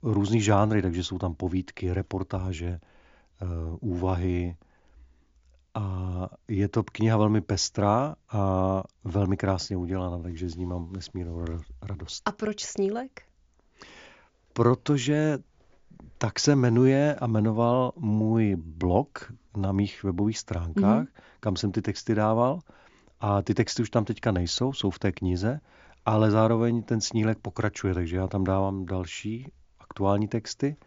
různý žánry, takže jsou tam povídky, reportáže, uh, úvahy. A je to kniha velmi pestrá a velmi krásně udělaná, takže s ní mám nesmírnou radost. A proč Snílek? Protože tak se jmenuje a jmenoval můj blog na mých webových stránkách, mm-hmm. kam jsem ty texty dával. A ty texty už tam teďka nejsou, jsou v té knize ale zároveň ten snílek pokračuje, takže já tam dávám další aktuální texty.